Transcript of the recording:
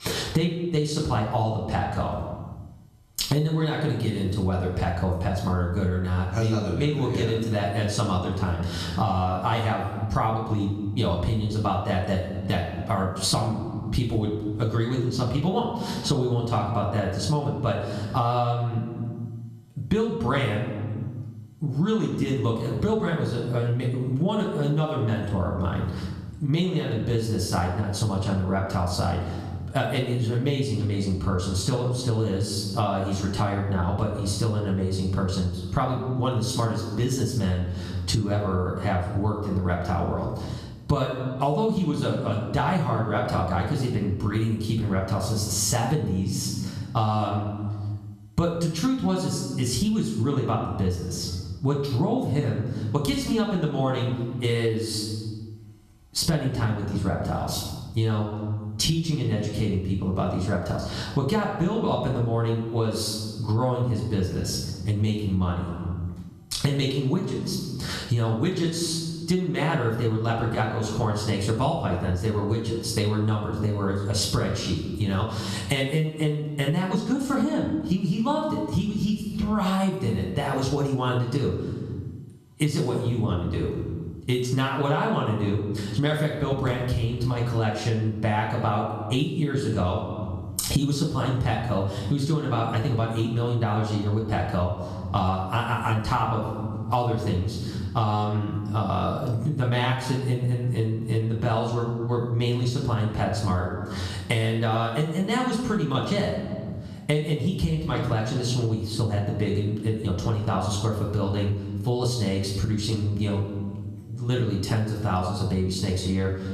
they they supply all of petco and then we're not going to get into whether petco and petsmart are good or not How's maybe that we'll, that maybe we'll that, get yeah. into that at some other time uh, i have probably you know opinions about that that, that are some people would agree with and some people won't. So we won't talk about that at this moment, but, um, Bill Brandt really did look Bill Brandt was a, a, one, another mentor of mine, mainly on the business side, not so much on the reptile side. Uh, and he's an amazing, amazing person. Still, still is. Uh, he's retired now, but he's still an amazing person. Probably one of the smartest businessmen to ever have worked in the reptile world. But, although he was a, a diehard reptile guy because he'd been breeding and keeping reptiles since the 70s, um, but the truth was is, is he was really about the business. What drove him, what gets me up in the morning is spending time with these reptiles, you know, teaching and educating people about these reptiles. What got Bill up in the morning was growing his business and making money and making widgets. You know, widgets didn't matter if they were leopard geckos corn snakes or ball pythons they were widgets they were numbers they were a spreadsheet you know and, and and and that was good for him he he loved it he he thrived in it that was what he wanted to do is it what you want to do it's not what i want to do as a matter of fact bill brandt came to my collection back about eight years ago he was supplying petco he was doing about i think about eight million dollars a year with petco uh, on top of other things um, uh, the Max and and and and the Bells were were mainly supplying Pet Smart. and uh and and that was pretty much it. And and he came to my collection. This is when we still had the big, you know, twenty thousand square foot building full of snakes, producing you know, literally tens of thousands of baby snakes a year.